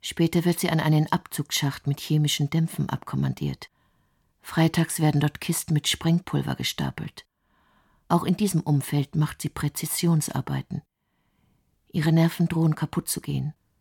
Später wird sie an einen Abzugsschacht mit chemischen Dämpfen abkommandiert. Freitags werden dort Kisten mit Sprengpulver gestapelt. Auch in diesem Umfeld macht sie Präzisionsarbeiten. Ihre Nerven drohen kaputt zu gehen.